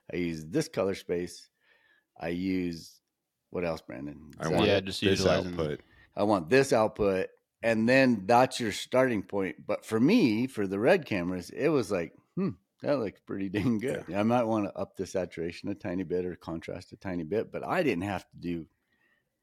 I use this color space. I use what else, Brandon? Is I want yeah, this output. I want this output. And then that's your starting point. But for me, for the red cameras, it was like, hmm, that looks pretty dang good. Yeah. I might wanna up the saturation a tiny bit or contrast a tiny bit, but I didn't have to do